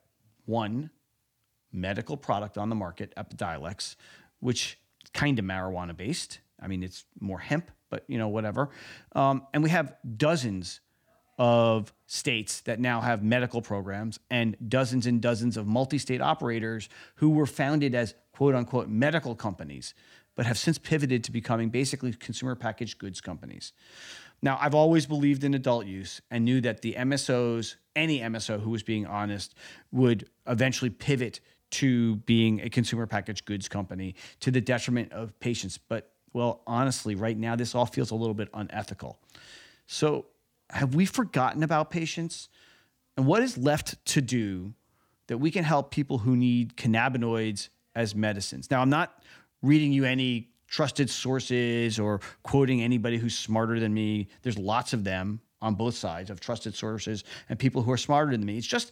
one medical product on the market, Epidiolex, which is kind of marijuana-based. I mean, it's more hemp, but you know, whatever. Um, and we have dozens of states that now have medical programs and dozens and dozens of multi-state operators who were founded as quote-unquote medical companies but have since pivoted to becoming basically consumer packaged goods companies now i've always believed in adult use and knew that the msos any mso who was being honest would eventually pivot to being a consumer packaged goods company to the detriment of patients but well honestly right now this all feels a little bit unethical so have we forgotten about patients? And what is left to do that we can help people who need cannabinoids as medicines? Now, I'm not reading you any trusted sources or quoting anybody who's smarter than me. There's lots of them on both sides of trusted sources and people who are smarter than me. It's just